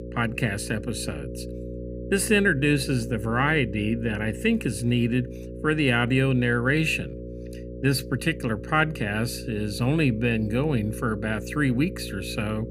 podcast episodes. This introduces the variety that I think is needed for the audio narration. This particular podcast has only been going for about three weeks or so,